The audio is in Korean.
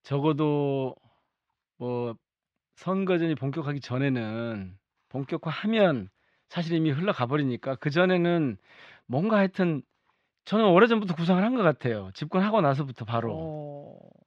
적어도 뭐 선거전이 본격하기 전에는 본격화하면 사실 이미 흘러가버리니까 그 전에는 뭔가 하여튼 저는 오래전부터 구상을 한것 같아요 집권하고 나서부터 바로